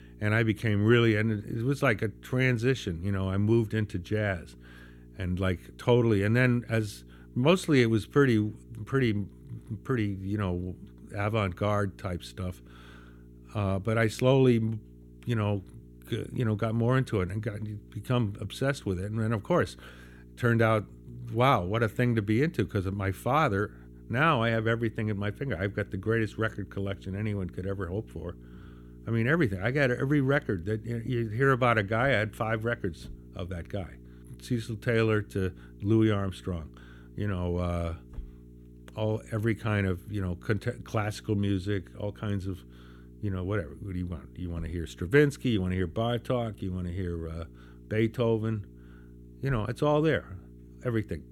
and i became really and it was like a transition you know i moved into jazz and like totally and then as mostly it was pretty pretty pretty you know avant garde type stuff uh but i slowly you know g- you know got more into it and got become obsessed with it and then of course turned out wow what a thing to be into because of my father now i have everything in my finger i've got the greatest record collection anyone could ever hope for i mean everything i got every record that you hear about a guy i had five records of that guy cecil taylor to louis armstrong you know uh, all every kind of you know cont- classical music all kinds of you know whatever what do you want you want to hear stravinsky you want to hear bartok you want to hear uh, beethoven you know, it's all there, everything,